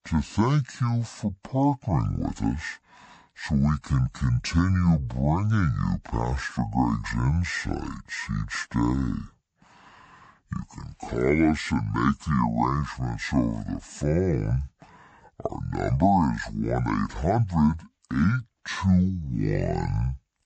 to thank you for partnering with us so we can continue bringing you Pastor Greg's insights each day. You can call us and make the arrangements over the phone. Our number is 1 800